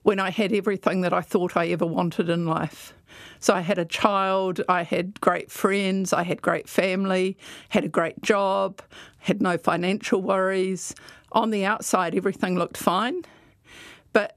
when I had everything that I thought I ever wanted in life. So I had a child, I had great friends, I had great family, had a great job, had no financial worries on the outside everything looked fine but